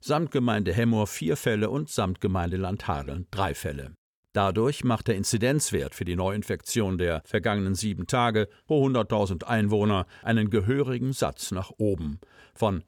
Samtgemeinde Hemmor vier Fälle und Samtgemeinde Landhageln drei Fälle. Dadurch macht der Inzidenzwert für die Neuinfektion der vergangenen sieben Tage pro 100.000 Einwohner einen gehörigen Satz nach oben. Von